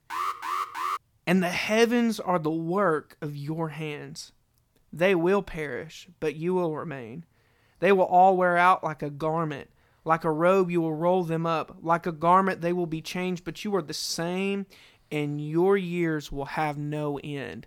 and the heavens are the work of your hands they will perish but you will remain they will all wear out like a garment like a robe you will roll them up like a garment they will be changed but you are the same and your years will have no end